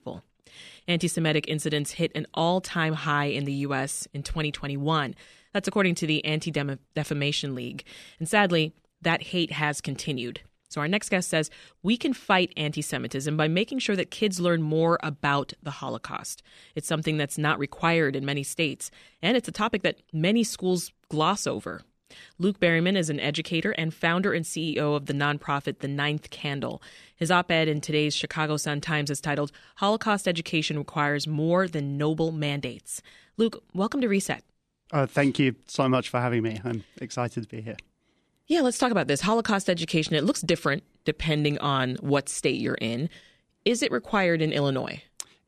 anti-semitic incidents hit an all-time high in the u.s in 2021 that's according to the anti defamation league and sadly that hate has continued so, our next guest says, we can fight anti Semitism by making sure that kids learn more about the Holocaust. It's something that's not required in many states, and it's a topic that many schools gloss over. Luke Berryman is an educator and founder and CEO of the nonprofit The Ninth Candle. His op ed in today's Chicago Sun-Times is titled, Holocaust Education Requires More Than Noble Mandates. Luke, welcome to Reset. Uh, thank you so much for having me. I'm excited to be here. Yeah, let's talk about this. Holocaust education, it looks different depending on what state you're in. Is it required in Illinois?